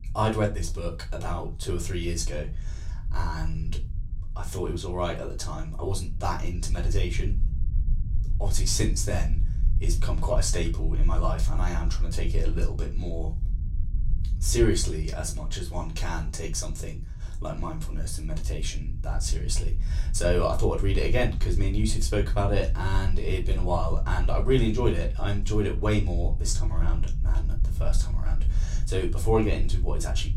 I'd read this book about two or three years ago, and I thought it was all right at the time. I wasn't that into meditation. Obviously, since then, it's become quite a staple in my life, and I am trying to take it a little bit more. Seriously, as much as one can take something like mindfulness and meditation that seriously. So, I thought I'd read it again because me and Yusuf spoke about it and it'd been a while and I really enjoyed it. I enjoyed it way more this time around than the first time around. So, before I get into what is actually